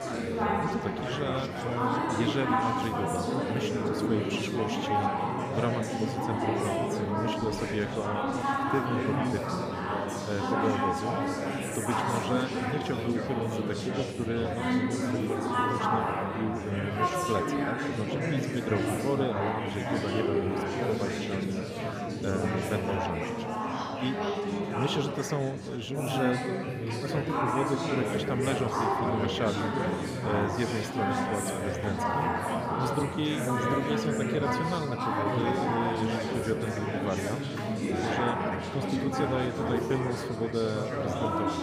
no to taki, że jeżeli Andrzej Duda myśli o swojej przyszłości w ramach obozu centroprawicy i myśli o sobie jako o aktywnym polityku tego obozu, to być może nie chciałby uchodzić za takiego, który, no mówiąc tak bardzo potocznie, wbił nóż w plecy, tak? To znaczy PiS wygrał wybory, ale Andrzej Duda nie dał im spróbować, czy oni będą rządzić. I myślę, że to są, że, że to są te powody, które gdzieś tam leżą w tej chwili na szali, z jednej strony w pałacu prezydenckim, no z drugiej, z drugiej są takie racjonalne powody, jeżeli chodzi o ten drugi wariant, no że. Konstytucja daje tutaj pełną swobodę prezydentowi,